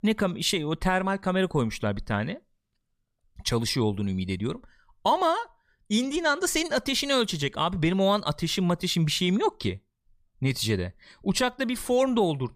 Ne kam- şey o termal kamera koymuşlar bir tane. Çalışıyor olduğunu ümit ediyorum. Ama indiğin anda senin ateşini ölçecek. Abi benim o an ateşim mateşim bir şeyim yok ki. Neticede. Uçakta bir form